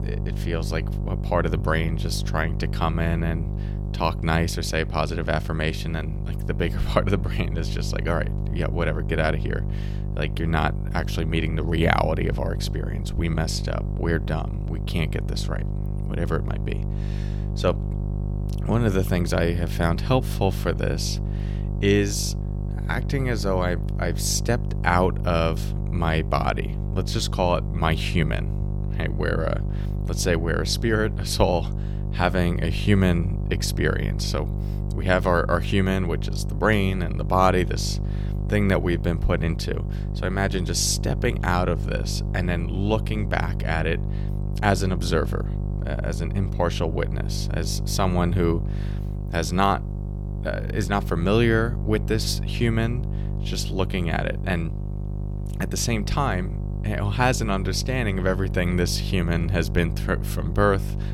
it, it feels like a part of the brain just trying to come in and talk nice or say positive affirmation. And like the bigger part of the brain is just like, all right, yeah, whatever, get out of here. Like you're not actually meeting the reality of our experience. We messed up. We're dumb. We can't get this right, whatever it might be. So, one of the things I have found helpful for this is acting as though I've, I've stepped out of my body let's just call it my human right where a let's say we're a spirit a soul having a human experience so we have our, our human which is the brain and the body this thing that we've been put into so imagine just stepping out of this and then looking back at it as an observer as an impartial witness as someone who has not uh, is not familiar with this human, just looking at it, and at the same time, it has an understanding of everything this human has been through from birth